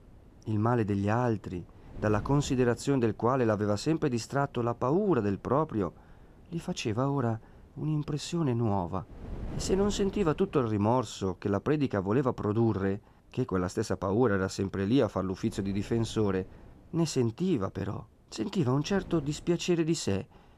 Il male degli altri dalla considerazione del quale l'aveva sempre distratto la paura del proprio gli faceva ora un'impressione nuova e se non sentiva tutto il rimorso che la predica voleva produrre che quella stessa paura era sempre lì a far l'ufficio di difensore ne sentiva però sentiva un certo dispiacere di sé